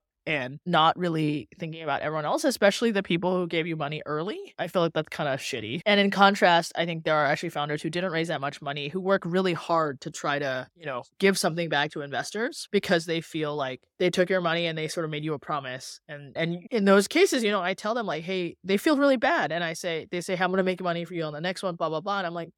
And not really thinking about everyone else, especially the people who gave you money early. I feel like that's kind of shitty. And in contrast, I think there are actually founders who didn't raise that much money who work really hard to try to, you know, give something back to investors because they feel like they took your money and they sort of made you a promise. And and in those cases, you know, I tell them, like, hey, they feel really bad. And I say, they say, hey, I'm gonna make money for you on the next one, blah, blah, blah. And I'm like,